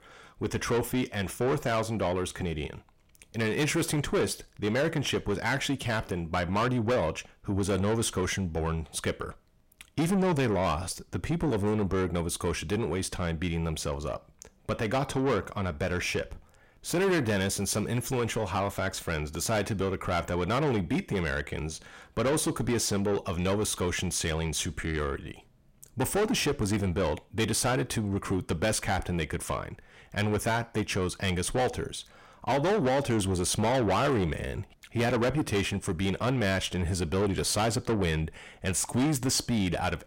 with a trophy and $4,000 Canadian. In an interesting twist, the American ship was actually captained by Marty Welch, who was a Nova Scotian born skipper. Even though they lost, the people of Lunenburg, Nova Scotia didn't waste time beating themselves up, but they got to work on a better ship. Senator Dennis and some influential Halifax friends decided to build a craft that would not only beat the Americans, but also could be a symbol of Nova Scotian sailing superiority. Before the ship was even built, they decided to recruit the best captain they could find, and with that, they chose Angus Walters although walters was a small wiry man he had a reputation for being unmatched in his ability to size up the wind and squeeze the speed out of